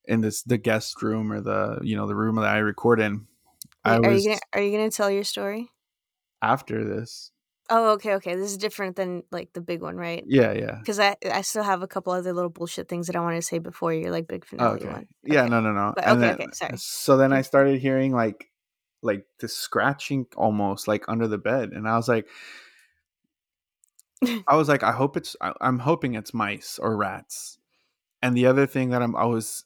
in this, the guest room or the, you know, the room that I record in. Are Are you going to tell your story? After this. Oh, okay, okay. This is different than like the big one, right? Yeah, yeah. Because I, I still have a couple other little bullshit things that I want to say before you're like big finale oh, okay. one. Okay. Yeah, no, no, no. But, and okay, then, okay, sorry. So then I started hearing like like the scratching almost like under the bed. And I was like I was like, I hope it's I, I'm hoping it's mice or rats. And the other thing that I'm I was